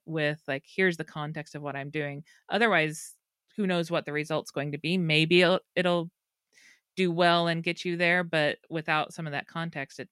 with like, here's the context of what I'm doing. Otherwise, who knows what the result's going to be? Maybe it'll, it'll do well and get you there, but without some of that context, it,